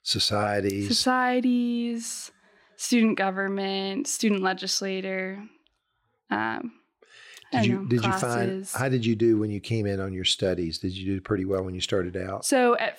Societies. Societies, student government, student legislator, um did, know, you, did you find how did you do when you came in on your studies did you do pretty well when you started out so at